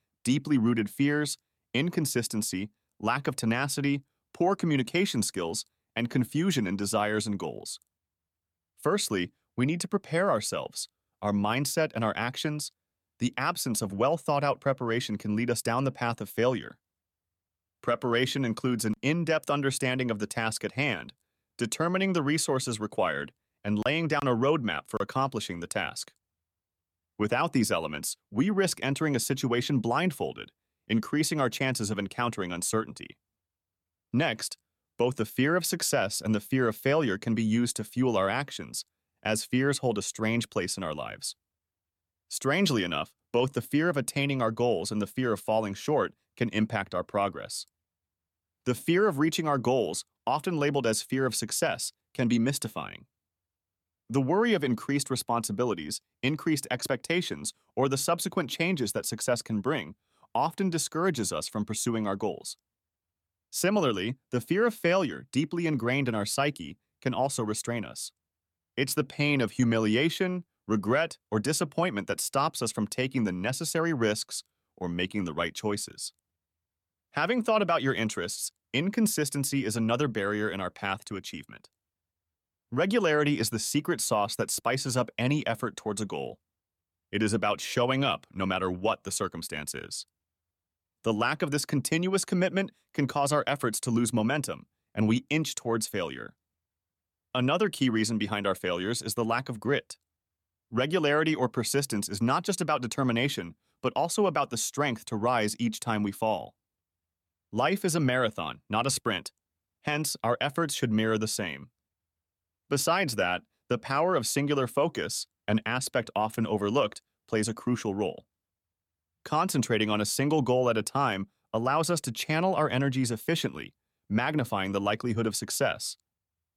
deeply rooted fears, inconsistency, lack of tenacity, poor communication skills, and confusion in desires and goals. Firstly, we need to prepare ourselves, our mindset and our actions. The absence of well-thought-out preparation can lead us down the path of failure. Preparation includes an in-depth understanding of the task at hand, determining the resources required, and laying down a roadmap for accomplishing the task. Without these elements, we risk entering a situation blindfolded, increasing our chances of encountering uncertainty. Next, both the fear of success and the fear of failure can be used to fuel our actions, as fears hold a strange place in our lives. Strangely enough, both the fear of attaining our goals and the fear of falling short can impact our progress. The fear of reaching our goals, often labeled as fear of success, can be mystifying. The worry of increased responsibilities, increased expectations, or the subsequent changes that success can bring often discourages us from pursuing our goals. Similarly, the fear of failure deeply ingrained in our psyche can also restrain us. It's the pain of humiliation, regret, or disappointment that stops us from taking the necessary risks or making the right choices. Having thought about your interests, inconsistency is another barrier in our path to achievement. Regularity is the secret sauce that spices up any effort towards a goal. It is about showing up no matter what the circumstance is. The lack of this continuous commitment can cause our efforts to lose momentum, and we inch towards failure. Another key reason behind our failures is the lack of grit. Regularity or persistence is not just about determination, but also about the strength to rise each time we fall. Life is a marathon, not a sprint. Hence, our efforts should mirror the same. Besides that, the power of singular focus, an aspect often overlooked, plays a crucial role. Concentrating on a single goal at a time allows us to channel our energies efficiently, magnifying the likelihood of success.